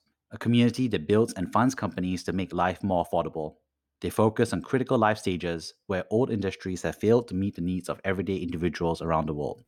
a community that builds and funds companies to make life more affordable. They focus on critical life stages where old industries have failed to meet the needs of everyday individuals around the world.